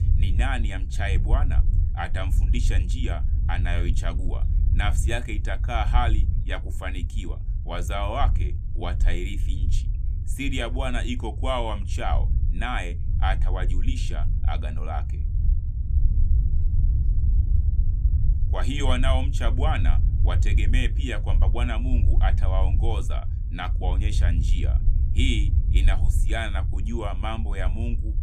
ni nani ya bwana atamfundisha njia anayoichagua nafsi yake itakaa hali ya kufanikiwa wazao wake watairithi nchi siri ya bwana iko kwao wa mchao naye atawajulisha agano lake kwa hiyo wanaomcha bwana wategemee pia kwamba bwana mungu atawaongoza na kuwaonyesha njia hii inahusiana na kujua mambo ya mungu